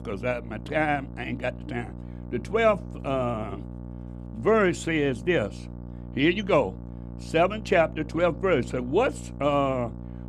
I my time I ain't got the time. The 12th uh, verse says this here you go, 7th chapter, twelve verse. So, what's uh,